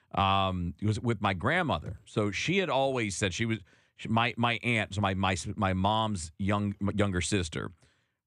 um it was with my grandmother so she had always said she was she, my my aunt so my my, my mom's young my younger sister